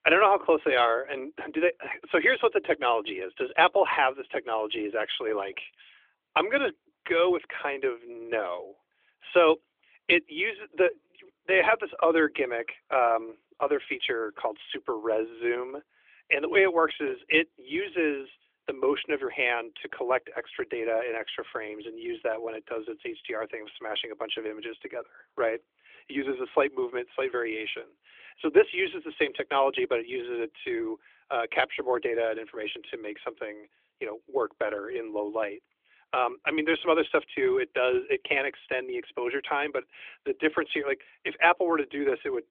I don't know how close they are. And do they? So here's what the technology is. Does Apple have this technology? Is actually like, I'm going to go with kind of no. So it uses the, they have this other gimmick, um, other feature called Super Res Zoom. And the way it works is it uses the motion of your hand to collect extra data in extra frames and use that when it does its HDR thing of smashing a bunch of images together, right? It uses a slight movement, slight variation. So this uses the same technology, but it uses it to uh, capture more data and information to make something, you know, work better in low light. Um, I mean, there's some other stuff, too. It does, it can extend the exposure time, but the difference here, like, if Apple were to do this, it would